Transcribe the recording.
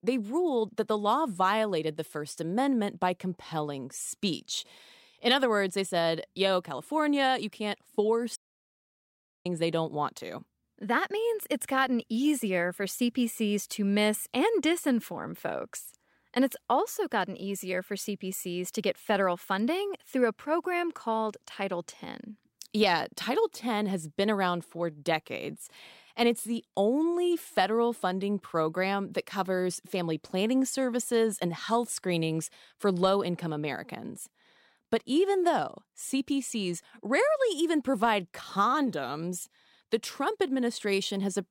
They ruled that the law violated the First Amendment by compelling speech. In other words, they said, yo, California, you can't force things they don't want to. That means it's gotten easier for CPCs to miss and disinform folks. And it's also gotten easier for CPCs to get federal funding through a program called Title X. Yeah, Title X has been around for decades, and it's the only federal funding program that covers family planning services and health screenings for low income Americans. But even though CPCs rarely even provide condoms, the Trump administration has